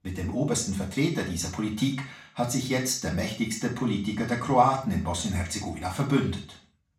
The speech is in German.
mit dem obersten Vertreter dieser Politik hat sich jetzt der mächtigste Politiker der Kroaten in Bosnien-Herzegowina verbündet.